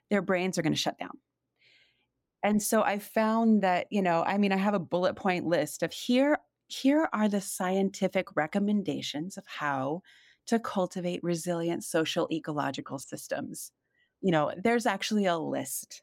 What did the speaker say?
their brains are going to shut down and so i found that you know i mean i have a bullet point list of here here are the scientific recommendations of how to cultivate resilient social ecological systems you know there's actually a list